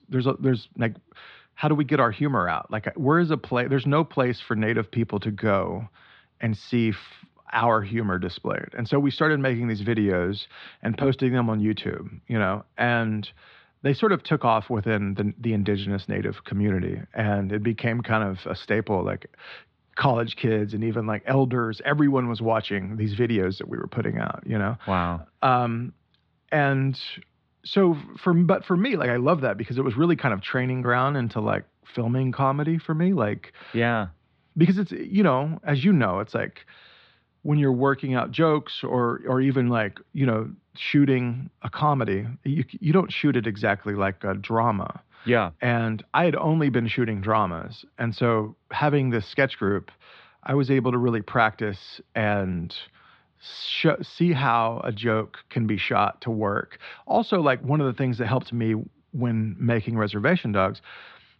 there's, a, there's like, how do we get our humor out like where is a play? there's no place for native people to go and see f- our humor displayed. And so we started making these videos and posting them on YouTube, you know, and they sort of took off within the, the indigenous native community and it became kind of a staple. Like college kids and even like elders, everyone was watching these videos that we were putting out, you know? Wow. Um, and so for, but for me, like I love that because it was really kind of training ground into like filming comedy for me. Like, yeah. Because it's, you know, as you know, it's like, when you're working out jokes or, or even like, you know, shooting a comedy, you, you don't shoot it exactly like a drama. Yeah. And I had only been shooting dramas. And so having this sketch group, I was able to really practice and sh- see how a joke can be shot to work. Also, like one of the things that helped me when making reservation dogs